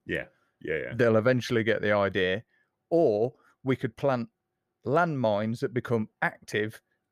yeah. yeah. They'll eventually get the idea. Or we could plant landmines that become active